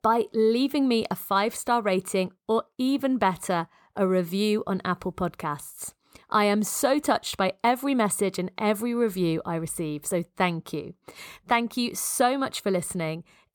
by leaving me a five star rating or even better, a review on Apple Podcasts. I am so touched by every message and every review I receive. So thank you. Thank you so much for listening.